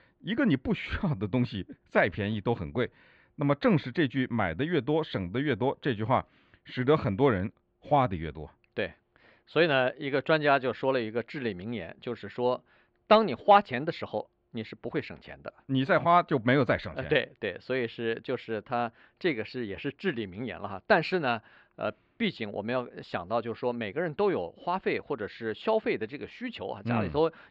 一个你不需要的东西，再便宜都很贵。那么正是这句“买的越多省的越多”这句话，使得很多人花的越多。所以呢，一个专家就说了一个至理名言，就是说，当你花钱的时候，你是不会省钱的。你再花就没有再省钱。嗯、对对，所以是就是他这个是也是至理名言了哈。但是呢，呃。毕竟我们要想到，就是说每个人都有花费或者是消费的这个需求啊，家里头